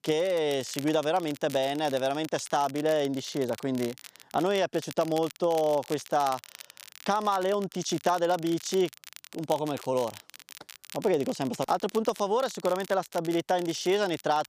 che si guida veramente bene ed è veramente stabile in discesa. Quindi, a noi è piaciuta molto questa camaleonticità della bici, un po' come il colore. Ma perché dico sempre sta... Altro punto a favore è sicuramente la stabilità in discesa nei